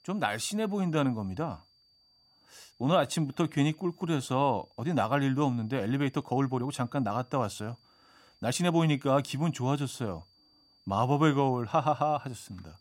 좀 날씬해 보인다는 겁니다. 오늘 아침부터 괜히 꿀꿀해서 어디 나갈 일도 없는데 엘리베이터 거울 보려고 잠깐 나갔다 왔어요. 날씬해 보이니까 기분 좋아졌어요. 마법의 거울, 하하하 하셨습니다.